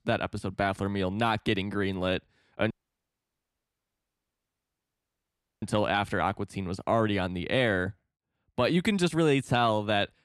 that episode baffler meal not getting greenlit until after aquatine was already on the air but you can just really tell that